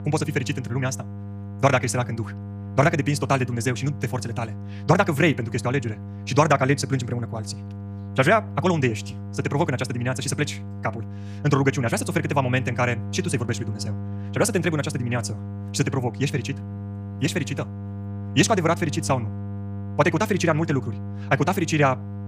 Cum poți să fii fericit într lumea asta? Doar dacă ești sărac în Duh. Doar dacă depinzi total de Dumnezeu și nu de forțele tale. Doar dacă vrei, pentru că este o alegere, și doar dacă alegi să plângi împreună cu alții. Și aș vrea, acolo unde ești, să te provoc în această dimineață și să pleci capul într-o rugăciune. Aș vrea să-ți ofer câteva momente în care și tu să-i vorbești lui Dumnezeu. Și aș vrea să te întreb în această dimineață și să te provoc. Ești fericit? Ești fericită? Ești cu adevărat fericit sau nu? Poate ai căutat fericirea în multe lucruri. Ai căutat fericirea